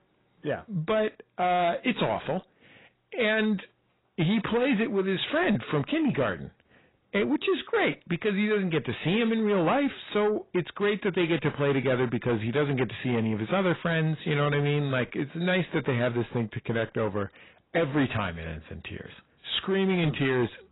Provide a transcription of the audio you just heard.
yeah but uh, it's awful and he plays it with his friend from kindergarten which is great because he doesn't get to see him in real life so it's great that they get to play together because he doesn't get to see any of his other friends you know what i mean like it's nice that they have this thing to connect over every time it ends in tears screaming in tears